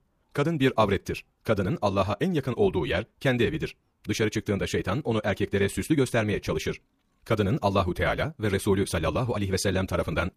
Kadın bir avrettir. Kadının Allah'a en yakın olduğu yer kendi evidir. Dışarı çıktığında şeytan onu erkeklere süslü göstermeye çalışır. Kadının Allahu Teala ve Resulü Sallallahu Aleyhi ve Sellem tarafından